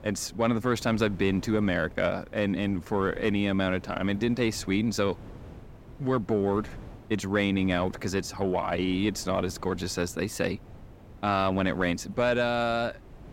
it's one of the first times i've been to america and, and for any amount of time it didn't taste sweet and so we're bored it's raining out because it's hawaii it's not as gorgeous as they say uh, when it rains but uh,